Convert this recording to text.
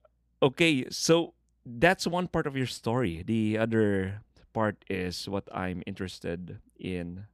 Okay. So. That's one part of your story. The other part is what I'm interested in.